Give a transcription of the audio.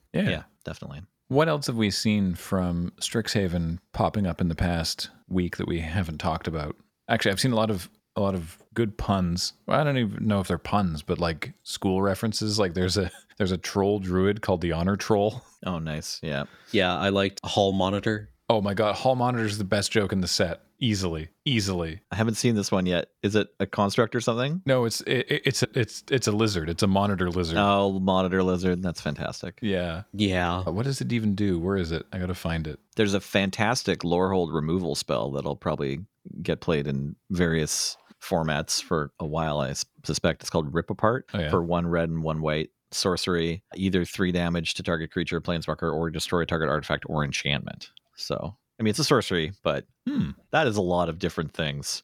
Yeah. yeah, definitely. What else have we seen from Strixhaven popping up in the past week that we haven't talked about? Actually, I've seen a lot of, a lot of good puns. I don't even know if they're puns, but like school references, like there's a there's a troll druid called the Honor Troll. Oh, nice! Yeah, yeah, I liked a Hall Monitor. Oh my god, Hall Monitor is the best joke in the set, easily, easily. I haven't seen this one yet. Is it a construct or something? No, it's it, it's it's it's a lizard. It's a monitor lizard. Oh, monitor lizard. That's fantastic. Yeah, yeah. What does it even do? Where is it? I gotta find it. There's a fantastic lorehold removal spell that'll probably get played in various formats for a while. I suspect it's called Rip Apart oh, yeah. for one red and one white. Sorcery, either three damage to target creature, planeswalker, or destroy a target artifact or enchantment. So, I mean, it's a sorcery, but hmm. that is a lot of different things.